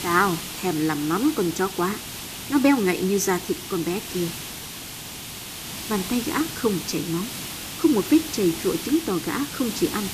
tao thèm làm mắm con chó quá nó béo ngậy như da thịt con bé kia bàn tay gã không chảy máu, không một vết chảy trụa chứng tỏ gã không chỉ am